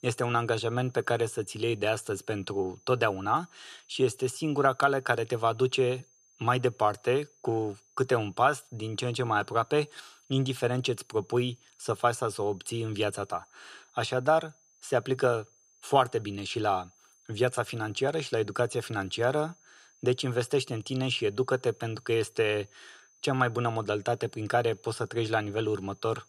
este un angajament pe care să ți-l de astăzi pentru totdeauna și este singura cale care te va duce mai departe, cu câte un pas, din ce în ce mai aproape, indiferent ce îți propui să faci sau să o obții în viața ta. Așadar, se aplică foarte bine și la viața financiară și la educația financiară, deci investește în tine și educă-te pentru că este cea mai bună modalitate prin care poți să treci la nivelul următor